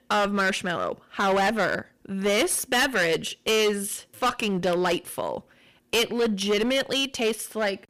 of marshmallow. However, this beverage is fucking delightful. It legitimately tastes like